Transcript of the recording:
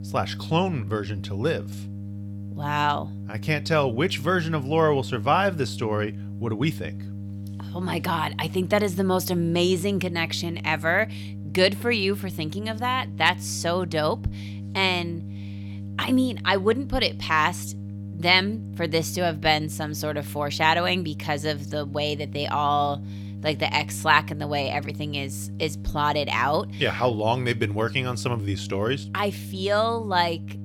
slash clone version to live wow i can't tell which version of laura will survive this story what do we think oh my god i think that is the most amazing connection ever good for you for thinking of that that's so dope and i mean i wouldn't put it past them for this to have been some sort of foreshadowing because of the way that they all like the ex-slack and the way everything is is plotted out yeah how long they've been working on some of these stories i feel like